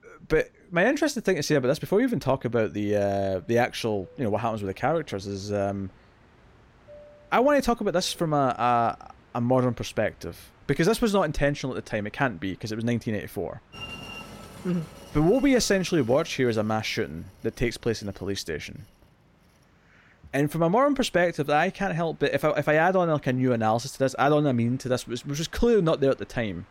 but my interesting thing to say about this before we even talk about the uh the actual you know what happens with the characters is um i want to talk about this from a, a a modern perspective because this was not intentional at the time it can't be because it was 1984 mm-hmm. but what we essentially watch here is a mass shooting that takes place in a police station and from a modern perspective, I can't help but if I, if I add on like a new analysis to this, add on a mean to this, which which was clearly not there at the time,